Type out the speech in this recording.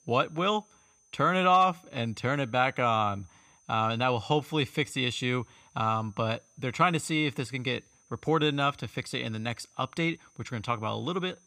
what will? turn it off and turn it back on uh, and that will hopefully fix the issue um, but they're trying to see if this can get reported enough to fix it in the next update which we're going to talk about a little bit